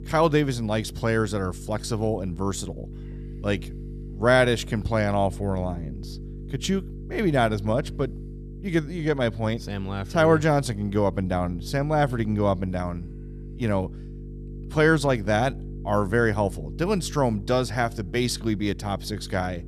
Kyle Davison likes players that are flexible and versatile. Like Radish can play on all four lines. Could you? Maybe not as much, but you get you get my point. Sam Lafferty. Tyler Johnson can go up and down. Sam Lafferty can go up and down. You know, players like that are very helpful. Dylan Strom does have to basically be a top six guy